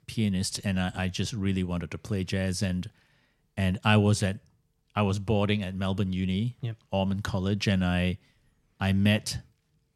pianist, and I, I just really wanted to play jazz and. And I was at, I was boarding at Melbourne Uni, yep. Ormond College, and I, I met,